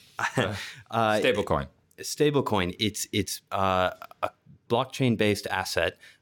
uh, stable coin. Uh, stable coin. it's, it's uh, a blockchain based asset uh,